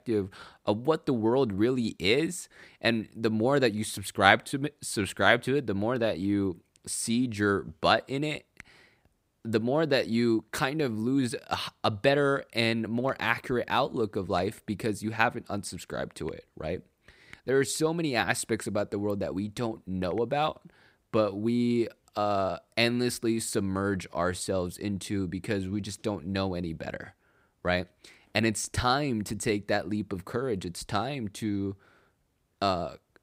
of what the world really is and the more that you subscribe to subscribe to it the more that you seed your butt in it the more that you kind of lose a better and more accurate outlook of life because you haven't unsubscribed to it right there are so many aspects about the world that we don't know about but we uh, endlessly submerge ourselves into because we just don't know any better, right? And it's time to take that leap of courage. It's time to uh,